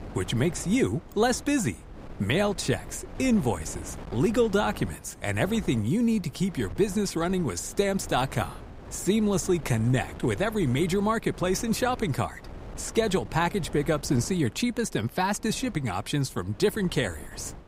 which makes you less busy. Mail checks, invoices, legal documents, and everything you need to keep your business running with Stamps.com seamlessly connect with every major marketplace and shopping cart. Schedule package pickups and see your cheapest and fastest shipping options from different carriers.